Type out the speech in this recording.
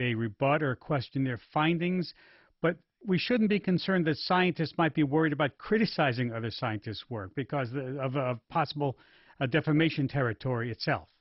rebut or question their findings, but we shouldn't be concerned that scientists might be worried about criticizing other scientists' work because of of possible uh, defamation territory itself